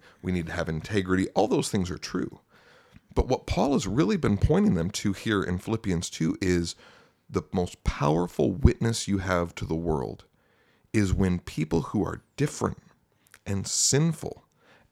we need to have integrity. All those things are true. But what Paul has really been pointing them to here in Philippians 2 is the most powerful witness you have to the world is when people who are different and sinful